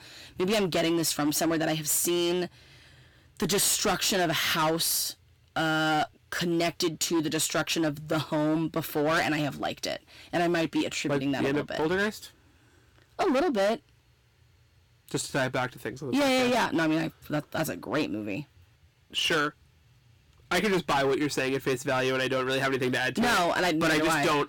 maybe i'm getting this from somewhere that i have seen the destruction of a house uh, connected to the destruction of the home before and i have liked it and i might be attributing like that the a end little of bit Poltergeist? a little bit just to tie back to things on the yeah podcast. yeah yeah no I mean I that, that's a great movie. Sure, I could just buy what you're saying at face value, and I don't really have anything to add to no, it. No, and I but I just I.